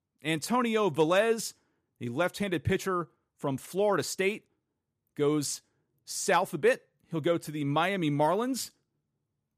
Antonio Velez, a left-handed pitcher from Florida State, goes south a bit. He'll go to the Miami Marlins.